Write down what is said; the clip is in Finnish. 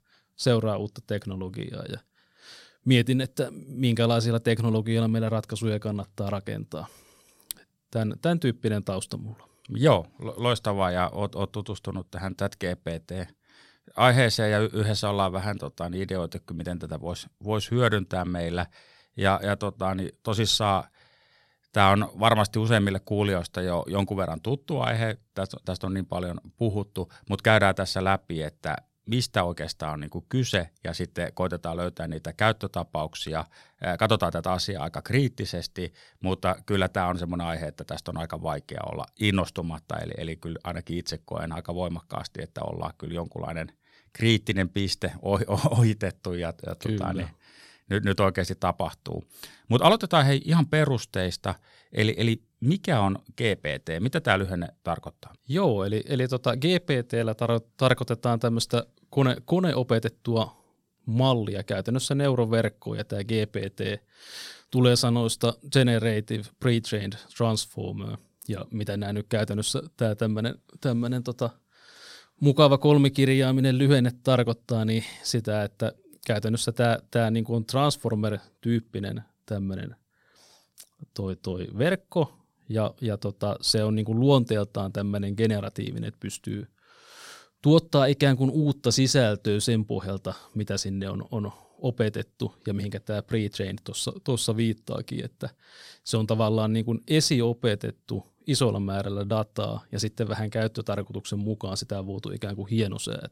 seuraa uutta teknologiaa ja mietin, että minkälaisilla teknologioilla meillä ratkaisuja kannattaa rakentaa. Tän, tämän, tyyppinen tausta mulla. Joo, loistavaa ja oot, oot tutustunut tähän tät gpt aiheeseen ja yhdessä ollaan vähän tota, niin ideoitettu, miten tätä voisi vois hyödyntää meillä ja, ja tota, niin tosissaan Tämä on varmasti useimmille kuulijoista jo jonkun verran tuttu aihe, tästä on, tästä on niin paljon puhuttu, mutta käydään tässä läpi, että mistä oikeastaan on niin kuin kyse ja sitten koitetaan löytää niitä käyttötapauksia. Katsotaan tätä asiaa aika kriittisesti, mutta kyllä tämä on semmoinen aihe, että tästä on aika vaikea olla innostumatta, eli, eli kyllä ainakin itse koen aika voimakkaasti, että ollaan kyllä jonkunlainen kriittinen piste oh, oh, ohitettu ja, ja nyt, nyt, oikeasti tapahtuu. Mutta aloitetaan hei ihan perusteista, eli, eli mikä on GPT, mitä tämä lyhenne tarkoittaa? Joo, eli, eli tota, GPT tar- tarkoitetaan tämmöistä kone, koneopetettua mallia käytännössä neuroverkkoja. ja tämä GPT tulee sanoista Generative Pre-trained Transformer, ja mitä nämä nyt käytännössä tämä tämmöinen... Tota, mukava kolmikirjaaminen lyhenne tarkoittaa niin sitä, että Käytännössä tämä, tämä on transformer-tyyppinen toi, toi verkko ja, ja tota, se on niin luonteeltaan tämmöinen generatiivinen, että pystyy tuottaa ikään kuin uutta sisältöä sen pohjalta, mitä sinne on, on opetettu ja mihinkä tämä pre train tuossa, tuossa viittaakin, että se on tavallaan niin kuin esiopetettu isolla määrällä dataa ja sitten vähän käyttötarkoituksen mukaan sitä on voitu ikään kuin